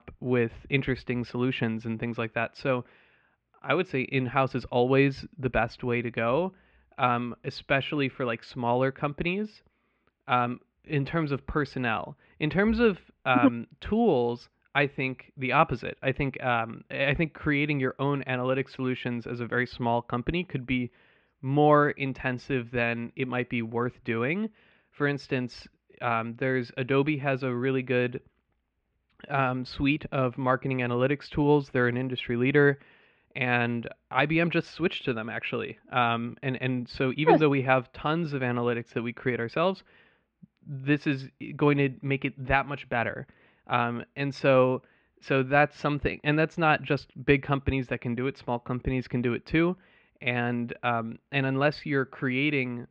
with interesting solutions and things like that. So, I would say in-house is always the best way to go, um, especially for like smaller companies. Um, in terms of personnel, in terms of um, tools, I think the opposite. I think um, I think creating your own analytics solutions as a very small company could be more intensive than it might be worth doing. For instance, um, there's Adobe has a really good um, suite of marketing analytics tools. They're an industry leader. And IBM just switched to them actually. Um, and, and so even oh. though we have tons of analytics that we create ourselves, this is going to make it that much better. Um, and so so that's something. And that's not just big companies that can do it. small companies can do it too. And um, and unless you're creating